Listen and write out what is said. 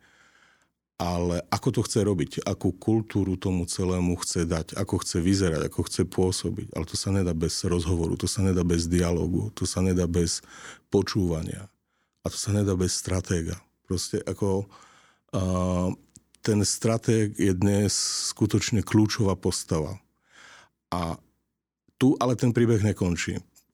ale ako to chce robiť, akú kultúru tomu celému chce dať, ako chce vyzerať, ako chce pôsobiť. Ale to sa nedá bez rozhovoru, to sa nedá bez dialogu, to sa nedá bez počúvania. A to sa nedá bez stratéga. Proste ako uh, ten stratég je dnes skutočne kľúčová postava. A tu ale ten príbeh nekončí.